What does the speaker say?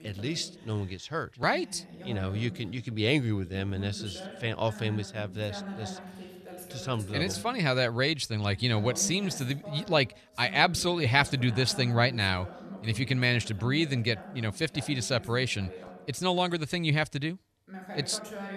at least no one gets hurt, right? You know, you can you can be angry with them, and this is fam- all families have this this to some. Level. And it's funny how that rage thing, like you know, what seems to the like, I absolutely have to do this thing right now. And if you can manage to breathe and get you know 50 feet of separation, it's no longer the thing you have to do. It's